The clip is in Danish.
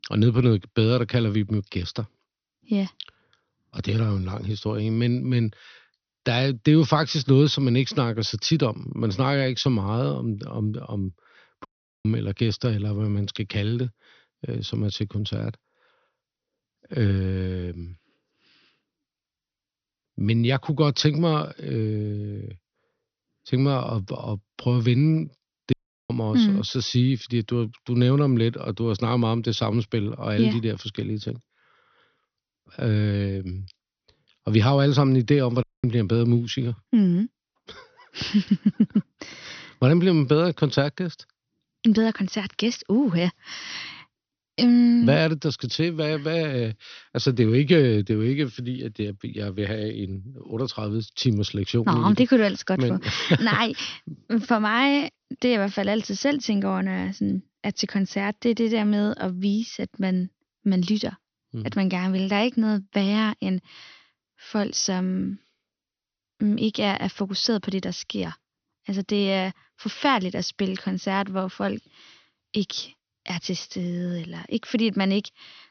og nede på noget bedre, der kalder vi dem jo gæster. Ja. Yeah. Og det er der jo en lang historie, men men der er, det er jo faktisk noget, som man ikke snakker så tit om. Man snakker ikke så meget om om, om publikum eller gæster eller hvad man skal kalde det som er til koncert. Øh, men jeg kunne godt tænke mig øh, tænke mig at, at prøve at vinde det om os, mm. og så sige, fordi du, du nævner dem lidt, og du har snakket meget om det spil og alle yeah. de der forskellige ting. Øh, og vi har jo alle sammen en idé om, hvordan man bliver en bedre musiker. Mm. hvordan bliver man bedre koncertgæst? En bedre koncertgæst? Uh, ja. Hmm. Hvad er det, der skal til? Hvad, hvad, altså, det er jo ikke, det er jo ikke fordi, at jeg vil have en 38-timers lektion. Nå, lige. det kunne du altså godt Men. få. Nej, for mig, det er i hvert fald altid selv tænker over, når jeg er sådan, at til koncert, det er det der med at vise, at man, man lytter, hmm. at man gerne vil. Der er ikke noget værre end folk, som ikke er fokuseret på det, der sker. Altså, det er forfærdeligt at spille koncert, hvor folk ikke er til stede. eller Ikke fordi, at man ikke